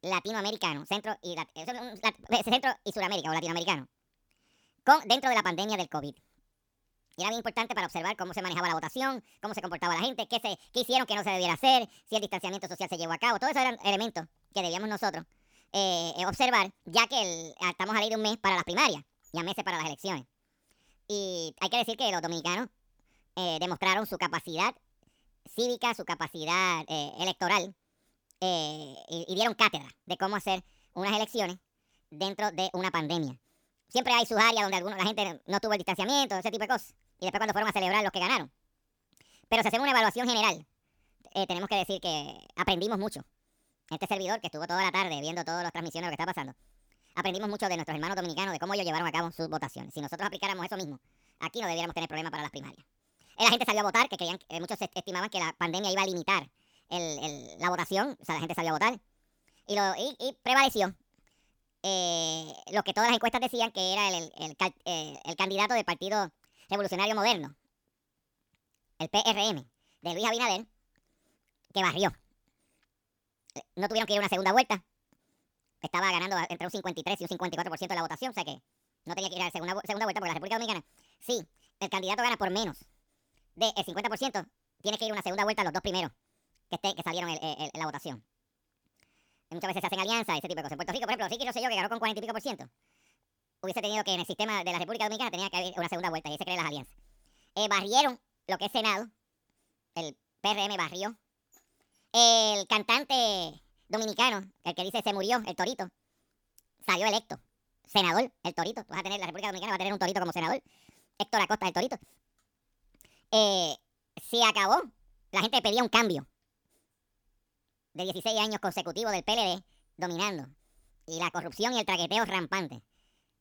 Latinoamericano, centro y, lat- es un, un, lat- es centro y suramérica o latinoamericano, con, dentro de la pandemia del COVID. Y era bien importante para observar cómo se manejaba la votación, cómo se comportaba la gente, qué, se, qué hicieron que no se debiera hacer, si el distanciamiento social se llevó a cabo. Todos esos eran elementos que debíamos nosotros eh, eh, observar ya que el, estamos a ley de un mes para las primarias y a meses para las elecciones. Y hay que decir que los dominicanos eh, demostraron su capacidad cívica, su capacidad eh, electoral eh, y, y dieron cátedra de cómo hacer unas elecciones dentro de una pandemia. Siempre hay sus áreas donde alguno, la gente no, no tuvo el distanciamiento, ese tipo de cosas. Y después, cuando fueron a celebrar los que ganaron. Pero si hacemos una evaluación general, eh, tenemos que decir que aprendimos mucho. Este servidor que estuvo toda la tarde viendo todas las transmisiones de lo que estaba pasando, aprendimos mucho de nuestros hermanos dominicanos, de cómo ellos llevaron a cabo sus votaciones. Si nosotros aplicáramos eso mismo. Aquí no debiéramos tener problemas para las primarias. La gente salió a votar, que creían, eh, muchos est- estimaban que la pandemia iba a limitar el, el, la votación. O sea, la gente salió a votar y, lo, y, y prevaleció eh, lo que todas las encuestas decían que era el, el, el, cal, eh, el candidato del Partido Revolucionario Moderno el PRM de Luis Abinader, que barrió. No tuvieron que ir a una segunda vuelta, estaba ganando entre un 53 y un 54% de la votación, o sea que no tenía que ir a la segunda, segunda vuelta, porque la República Dominicana, si el candidato gana por menos del de 50%, tiene que ir a una segunda vuelta los dos primeros, que, estén, que salieron en el, el, el, la votación y muchas veces se hacen alianzas ese tipo de cosas, en Puerto Rico por ejemplo Ricky Rosselló que ganó con 40 y pico por ciento hubiese tenido que en el sistema de la República Dominicana tenía que haber una segunda vuelta y ahí se creen las alianzas eh, barrieron lo que es Senado el PRM barrió el cantante dominicano el que dice se murió el torito salió electo senador el torito Tú vas a tener la República Dominicana va a tener un torito como senador Héctor Acosta el torito eh, Si acabó la gente pedía un cambio de 16 años consecutivos del PLD dominando y la corrupción y el traqueteo rampante.